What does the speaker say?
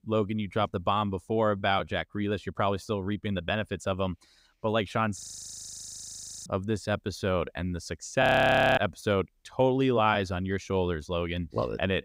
Logan you dropped the bomb before about Jack Grealish. you're probably still reaping the benefits of him. But like Sean said, of this episode and the success episode totally lies on your shoulders, Logan. Love it. And